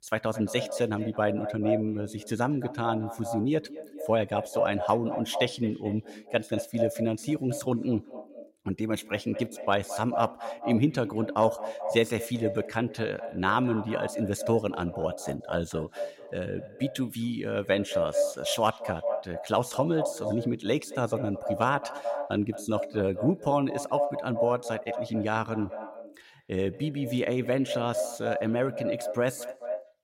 haben die beiden Unternehmen äh, sich zusammengetan, fusioniert. Vorher gab es so ein Hauen und Stechen um ganz, ganz viele Finanzierungsrunden. Und dementsprechend gibt es bei SumUp im Hintergrund auch sehr, sehr viele bekannte Namen, die als Investoren an Bord sind. Also äh, B2B äh, Ventures, äh, Shortcut, äh, Klaus Hommels, also nicht mit LakeStar, sondern privat. Dann gibt es noch der Groupon, ist auch mit an Bord seit etlichen Jahren. Äh, BBVA Ventures, äh, American Express.